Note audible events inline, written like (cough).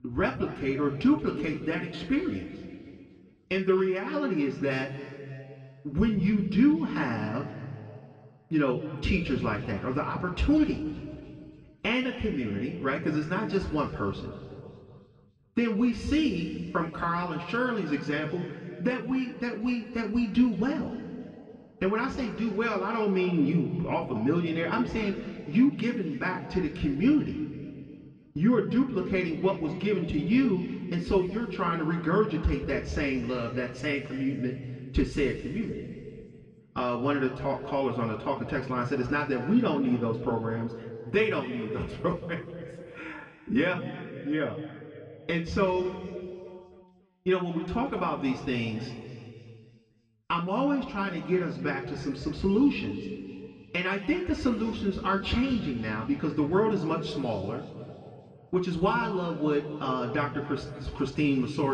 replicate or duplicate that experience and the reality is that when you do have you know teachers like that or the opportunity and a community, right? Cuz it's not just one person. Then we see from Carl and Shirley's example that we that we that we do well. And when I say do well, I don't mean you off a millionaire. I'm saying you giving back to the community. You're duplicating what was given to you and so you're trying to regurgitate that same love, that same commitment to said community. Uh, one of the talk callers on the talking text line said, "It's not that we don't need those programs; they don't need those programs." (laughs) yeah, yeah. And so, you know, when we talk about these things, I'm always trying to get us back to some some solutions. And I think the solutions are changing now because the world is much smaller, which is why I love what uh, Dr. Chris- Christine